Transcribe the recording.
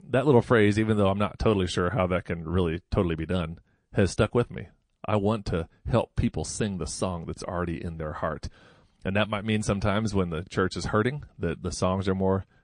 that little phrase, even though i'm not totally sure how that can really totally be done, has stuck with me. i want to help people sing the song that's already in their heart. And that might mean sometimes when the church is hurting that the songs are more